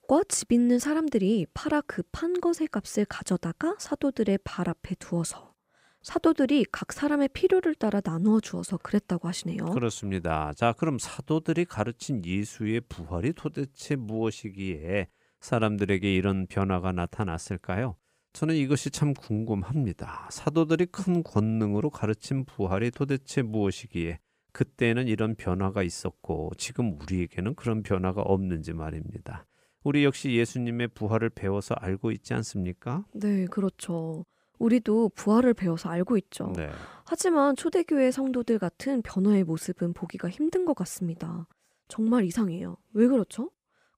집 있는 사람들이 팔아 그판 것의 값을 가져다가 사도들의 발 앞에 두어서 사도들이 각 사람의 필요를 따라 나누어 주어서 그랬다고 하시네요. 그렇습니다. 자, 그럼 사도들이 가르친 예수의 부활이 도대체 무엇이기에 사람들에게 이런 변화가 나타났을까요? 저는 이것이 참 궁금합니다. 사도들이 큰 권능으로 가르친 부활이 도대체 무엇이기에 그때는 이런 변화가 있었고 지금 우리에게는 그런 변화가 없는지 말입니다. 우리 역시 예수님의 부활을 배워서 알고 있지 않습니까? 네, 그렇죠. 우리도 부활을 배워서 알고 있죠. 네. 하지만 초대교회 성도들 같은 변화의 모습은 보기가 힘든 것 같습니다. 정말 이상해요. 왜 그렇죠?